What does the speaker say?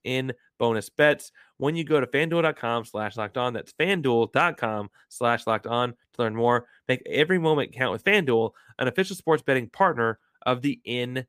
in bonus bets when you go to fanduel.com slash locked on. That's fanduel.com slash locked on to learn more. Make every moment count with FanDuel, an official sports betting partner of the